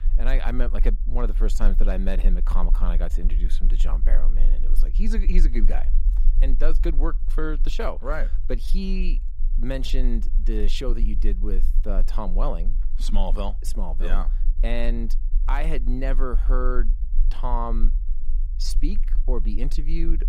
and I, I met like a, one of the first times that I met him at Comic Con. I got to introduce him to John Barrowman, and it was like he's a he's a good guy, and does good work for the show, right? But he mentioned the show that you did with uh, Tom Welling, Smallville, Smallville. Yeah, and I had never heard Tom. Speak or be interviewed,